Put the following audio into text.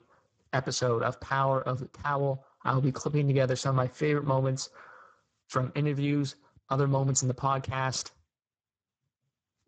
episode of Power of the Towel. I'll be clipping together some of my favorite moments from interviews, other moments in the podcast.